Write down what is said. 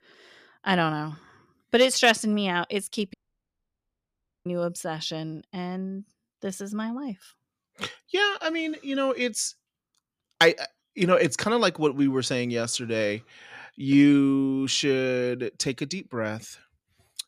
I don't know. But it's stressing me out. It's keeping new obsession and this is my life. Yeah, I mean, you know, it's I, I you know, it's kind of like what we were saying yesterday. You should take a deep breath.